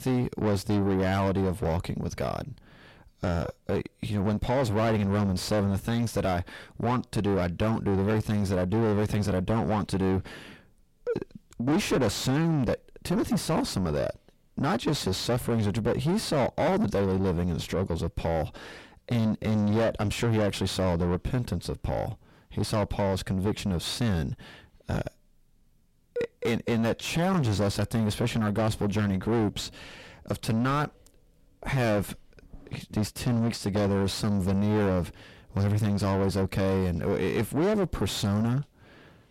was the reality of walking with god uh, you know when paul's writing in Romans seven, the things that I want to do i don't do the very things that I do are the very things that i don't want to do. we should assume that Timothy saw some of that, not just his sufferings but he saw all the daily living and struggles of paul and and yet i'm sure he actually saw the repentance of paul he saw paul's conviction of sin uh, and and that challenges us, i think, especially in our gospel journey groups of to not have. These ten weeks together is some veneer of, well, everything's always okay. And if we have a persona